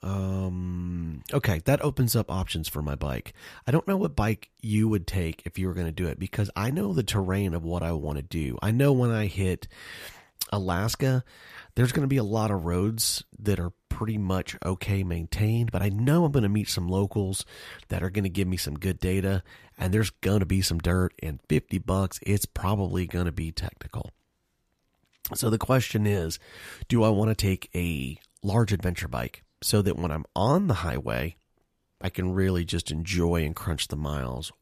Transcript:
okay, that opens up options for my bike. I don't know what bike you would take if you were going to do it because I know the terrain of what I want to do. I know when I hit Alaska, there's going to be a lot of roads that are pretty much okay maintained, but I know I'm going to meet some locals that are going to give me some good data and there's going to be some dirt and 50 bucks. It's probably going to be technical. So, the question is Do I want to take a large adventure bike so that when I'm on the highway, I can really just enjoy and crunch the miles?